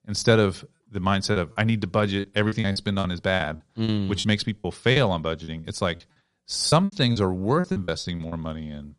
instead of the mindset of I need to budget everything I spend on is bad, mm. which makes people fail on budgeting, it's like some things are worth investing more money in